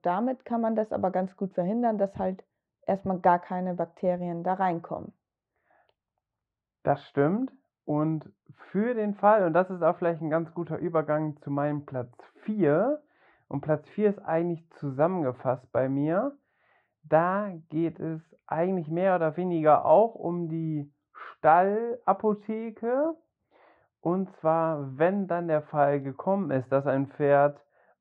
damit kann man das aber ganz gut verhindern, dass halt erstmal gar keine Bakterien da reinkommen. Das stimmt. Und für den Fall, und das ist auch vielleicht ein ganz guter Übergang zu meinem Platz 4, und Platz 4 ist eigentlich zusammengefasst bei mir, da geht es eigentlich mehr oder weniger auch um die Stallapotheke. Und zwar, wenn dann der Fall gekommen ist, dass ein Pferd